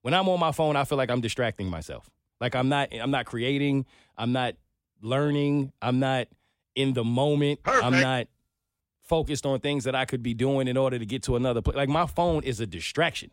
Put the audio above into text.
When I'm on my phone, I feel like I'm distracting myself. Like I'm not I'm not creating, I'm not learning, I'm not in the moment. Perfect. I'm not Focused on things that I could be doing in order to get to another place. Like, my phone is a distraction.